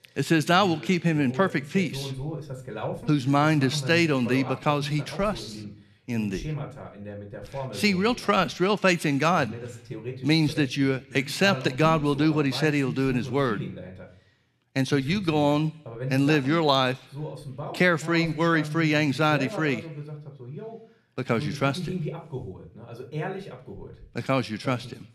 It says, "Thou will keep him in perfect peace, whose mind is stayed on Thee, because he trusts in Thee." See, real trust, real faith in God means that you accept that God will do what He said He'll do in His Word, and so you go on and live your life, carefree, worry-free, anxiety-free, because you trust Him. Because you trust him.